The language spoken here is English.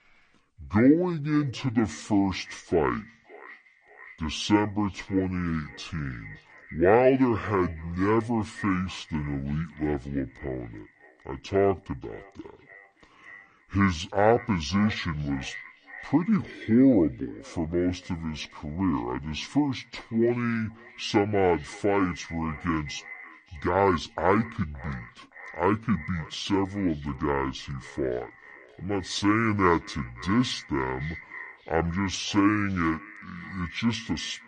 Going into the first fight, December 2018, Wilder had never faced an elite level opponent. I talked about that. His opposition was pretty horrible for most of his career. His first twenty some odd fights were against guys I could beat. I could beat several of the guys he fought. I'm not saying that to diss them. I'm just saying it. It's just a,